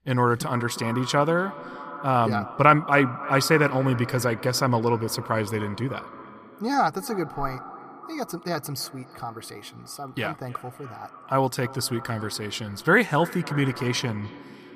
in order to understand each other. Um, yeah. But I'm I, I say that only because I guess I'm a little bit surprised they didn't do that. Yeah, that's a good point. They, got some, they had some sweet conversations I'm, yeah. I'm thankful for that i will take the sweet conversations very healthy communication